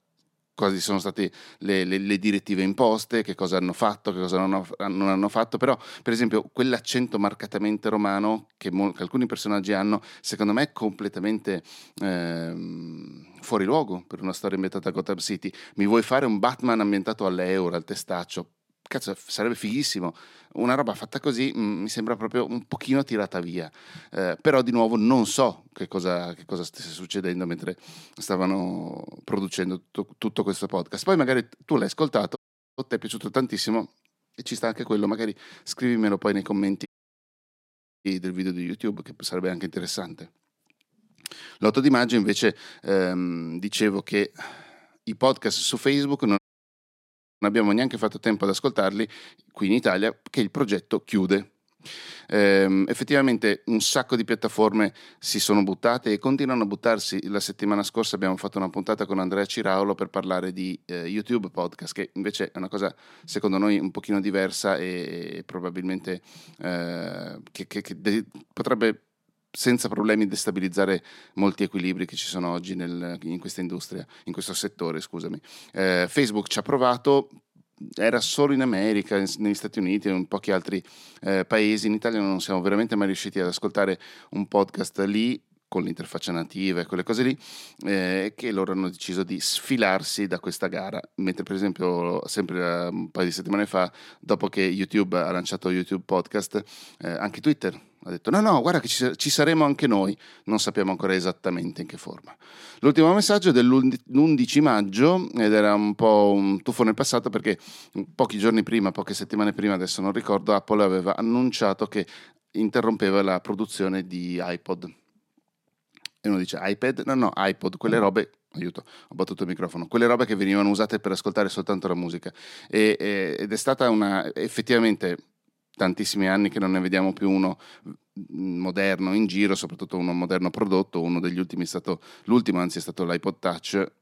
cosa sono state le, le, le direttive imposte, che cosa hanno fatto, che cosa non, ho, non hanno fatto, però, per esempio, quell'accento marcatamente romano che, mol, che alcuni personaggi hanno, secondo me è completamente eh, fuori luogo per una storia ambientata a Gotham City. Mi vuoi fare un Batman ambientato all'euro, al testaccio. Cazzo sarebbe fighissimo Una roba fatta così mh, mi sembra proprio un pochino tirata via eh, Però di nuovo non so che cosa, che cosa stesse succedendo Mentre stavano producendo t- tutto questo podcast Poi magari tu l'hai ascoltato, ti è piaciuto tantissimo E ci sta anche quello Magari scrivimelo poi nei commenti del video di YouTube Che sarebbe anche interessante L'8 di maggio invece ehm, dicevo che i podcast su facebook non abbiamo neanche fatto tempo ad ascoltarli qui in italia che il progetto chiude ehm, effettivamente un sacco di piattaforme si sono buttate e continuano a buttarsi la settimana scorsa abbiamo fatto una puntata con andrea ciraolo per parlare di eh, youtube podcast che invece è una cosa secondo noi un pochino diversa e, e probabilmente eh, che, che, che de- potrebbe senza problemi di stabilizzare molti equilibri che ci sono oggi nel, in questa industria, in questo settore, scusami. Eh, Facebook ci ha provato, era solo in America, in, negli Stati Uniti e in pochi altri eh, paesi. In Italia non siamo veramente mai riusciti ad ascoltare un podcast lì, con l'interfaccia nativa e quelle cose lì, eh, che loro hanno deciso di sfilarsi da questa gara. Mentre, per esempio, sempre un paio di settimane fa, dopo che YouTube ha lanciato YouTube Podcast, eh, anche Twitter. Ha detto, no no, guarda che ci, ci saremo anche noi, non sappiamo ancora esattamente in che forma. L'ultimo messaggio è dell'11 maggio, ed era un po' un tuffo nel passato, perché pochi giorni prima, poche settimane prima, adesso non ricordo, Apple aveva annunciato che interrompeva la produzione di iPod. E uno dice, iPad? No, no, iPod, quelle mm. robe, aiuto, ho battuto il microfono, quelle robe che venivano usate per ascoltare soltanto la musica. E, e, ed è stata una, effettivamente... Tantissimi anni che non ne vediamo più uno moderno in giro soprattutto uno moderno prodotto uno degli ultimi è stato l'ultimo anzi è stato l'iPod touch